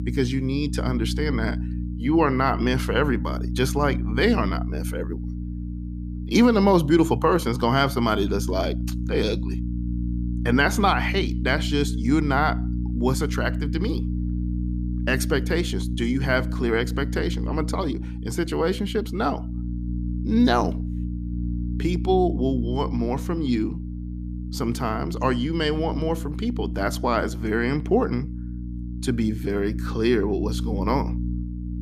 because you need to understand that you are not meant for everybody, just like they are not meant for everyone. Even the most beautiful person is going to have somebody that's like, they ugly. And that's not hate. That's just you're not what's attractive to me. Expectations. Do you have clear expectations? I'm gonna tell you, in situationships, no. No. People will want more from you sometimes, or you may want more from people. That's why it's very important to be very clear with what's going on.